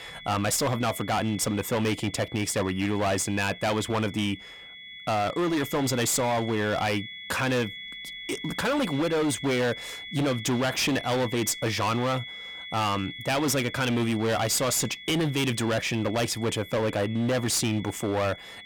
um, I still have not forgotten some of the filmmaking techniques that were utilized in that. That was one of the uh, earlier films that I saw where I kind of, it, kind of like Widows, where, you know, direction elevates a genre. Um, that was like a kind of movie where I saw such innovative direction, the likes of which I felt like i had never seen before,